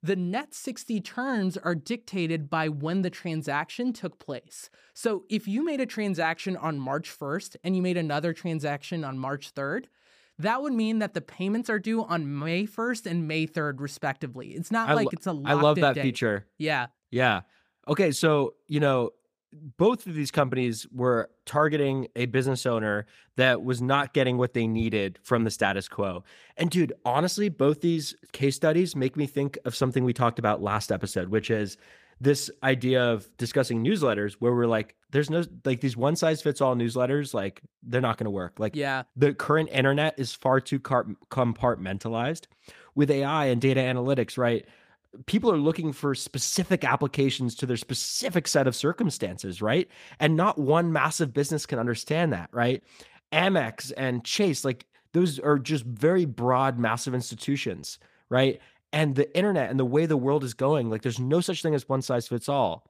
the net 60 terms are dictated by when the transaction took place so if you made a transaction on march 1st and you made another transaction on march 3rd that would mean that the payments are due on may 1st and may 3rd respectively it's not I like l- it's a locked i love in that day. feature yeah yeah okay so you know both of these companies were targeting a business owner that was not getting what they needed from the status quo. And dude, honestly, both these case studies make me think of something we talked about last episode, which is this idea of discussing newsletters, where we're like, there's no, like these one size fits all newsletters, like they're not going to work. Like yeah. the current internet is far too compartmentalized with AI and data analytics, right? People are looking for specific applications to their specific set of circumstances, right? And not one massive business can understand that, right? Amex and Chase, like those are just very broad, massive institutions, right? And the internet and the way the world is going, like there's no such thing as one size fits all.